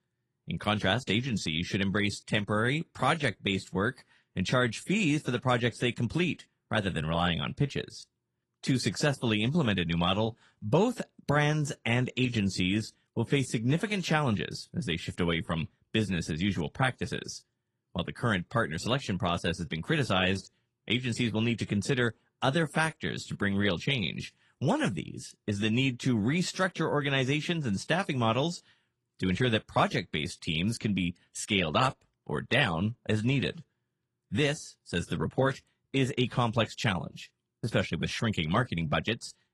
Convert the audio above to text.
in contrast agencies should embrace temporary project-based work and charge fees for the projects they complete rather than relying on pitches to successfully implement a new model both brands and agencies Will face significant challenges as they shift away from business as usual practices. While the current partner selection process has been criticized, agencies will need to consider other factors to bring real change. One of these is the need to restructure organizations and staffing models to ensure that project based teams can be scaled up or down as needed. This, says the report, is a complex challenge, especially with shrinking marketing budgets